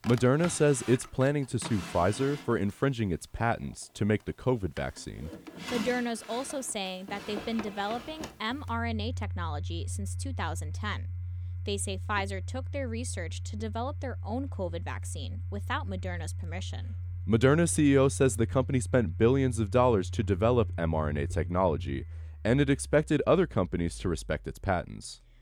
Moderna says it's planning to sue Pfizer for infringing its patents to make the COVID vaccine. Moderna's also saying that they've been developing mRNA technology since 2010. They say Pfizer took their research to develop their own COVID vaccine without Moderna's permission. Moderna's CEO says the company spent billions of dollars to develop mRNA technology and it expected other companies to respect its patents.